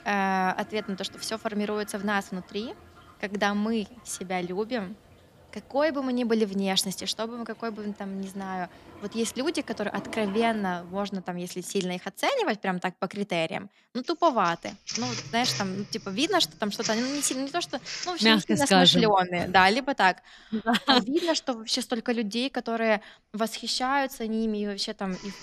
э, ответ на то, что все формируется в нас внутри, когда мы себя любим. Какой бы мы ни были внешности, чтобы мы какой бы мы там не знаю, вот есть люди, которые откровенно можно там, если сильно их оценивать, прям так по критериям, ну туповаты, ну вот, знаешь там ну, типа видно, что там что-то ну, не сильно не то что ну вообще Мягко не да, либо так да. видно, что вообще столько людей, которые восхищаются ними и вообще там и